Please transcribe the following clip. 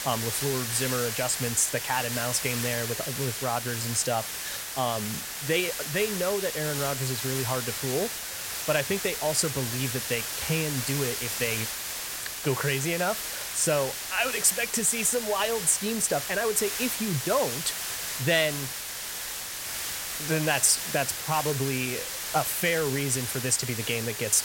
um, Lefleur Zimmer adjustments, the cat and mouse game there with with Rodgers and stuff. Um, they they know that Aaron Rodgers is really hard to fool, but I think they also believe that they can do it if they go crazy enough. So I would expect to see some wild scheme stuff. And I would say if you don't, then. Then that's that's probably a fair reason for this to be the game that gets